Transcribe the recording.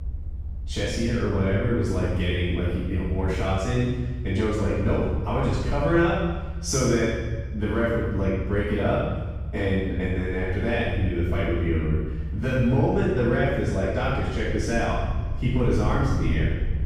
Chesia or whatever was like getting like you know more shots in and Joe's like nope I would just cover it up so that the ref would like break it up and and then after that he knew the fight would be over the moment the ref is like doctors check this out he put his arms in the air